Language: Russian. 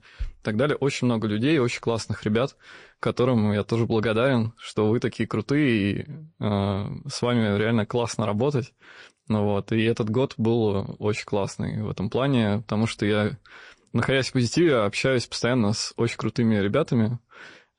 и так далее. Очень много людей, очень классных ребят, которым я тоже благодарен, что вы такие крутые и э, с вами реально классно работать. Ну, вот и этот год был очень классный в этом плане, потому что я находясь в позитиве, общаюсь постоянно с очень крутыми ребятами,